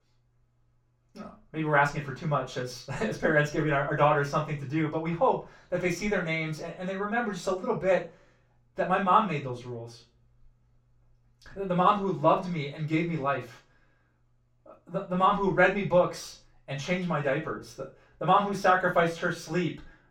Maybe we're asking for too much as, as parents giving our, our daughters something to do, but we hope that they see their names and, and they remember just a little bit that my mom made those rules. The mom who loved me and gave me life. The, the mom who read me books and changed my diapers. The, the mom who sacrificed her sleep